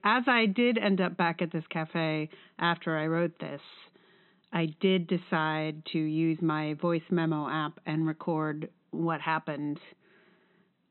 as I did end up back at this cafe after I wrote this, I did decide to use my voice memo app and record. What happened uh,